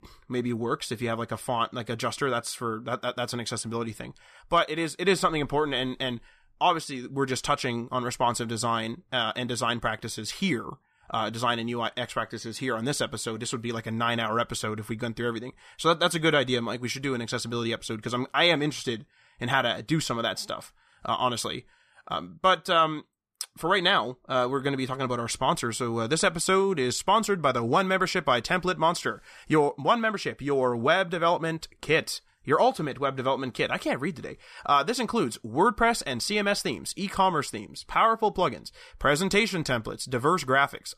maybe works if you have like a font like adjuster that's for that that that's an accessibility thing, but it is it is something important and and obviously we're just touching on responsive design uh and design practices here uh design and UI x practices here on this episode this would be like a nine hour episode if we went through everything so that, that's a good idea mike we should do an accessibility episode because i'm I am interested in how to do some of that stuff uh, honestly um but um for right now, uh, we're going to be talking about our sponsors, so uh, this episode is sponsored by the One Membership by Template Monster, your One Membership, your web development kit, your ultimate web development kit. I can't read today. Uh, this includes WordPress and CMS themes, e-commerce themes, powerful plugins, presentation templates, diverse graphics,